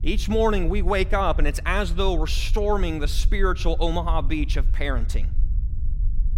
each morning we wake up and it's as though we're storming the spiritual Omaha beach of parenting.